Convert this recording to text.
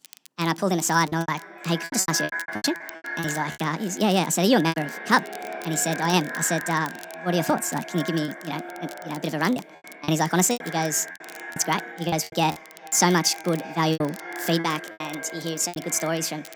and i pulled him aside and i was like hey could i just ask you a question and he's like uh, he's, yeah yeah i said are you a member of cub and he said i am i said uh, what are your thoughts like can you give me you know, a, you know a bit of a rundown and he's like honestly he goes it's great he goes we get so much good valuable feedback and you hear so many good stories from